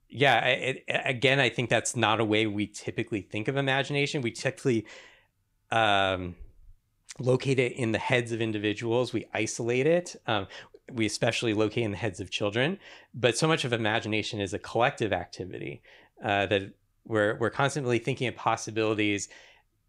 yeah I, it, again i think that's not a way we typically think of imagination we typically um, locate it in the heads of individuals. We isolate it. Um, we especially locate in the heads of children. But so much of imagination is a collective activity uh, that we're we're constantly thinking of possibilities